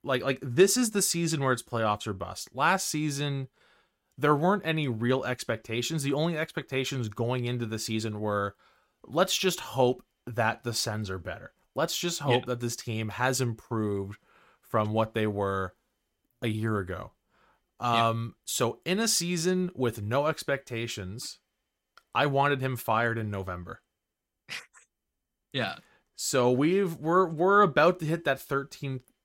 like like this is the season where it's playoffs or bust. Last season there weren't any real expectations. The only expectations going into the season were let's just hope. That the sends are better. Let's just hope yeah. that this team has improved from what they were a year ago. Yeah. Um, so in a season with no expectations, I wanted him fired in November. yeah. So we've we're we're about to hit that 13